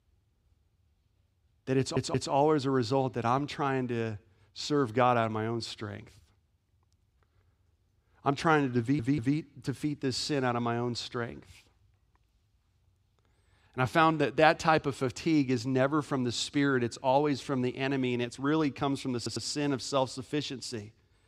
That it's always a result that I'm trying to serve God out of my own strength. I'm trying to defeat defeat this sin out of my own strength. And I found that that type of fatigue is never from the Spirit. It's always from the enemy, and it really comes from the sin of self sufficiency.